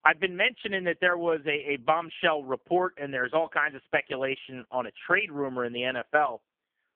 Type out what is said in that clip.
I'd been mentioning that there was a, a bombshell report and there's all kinds of speculation on a trade rumor in the NFL.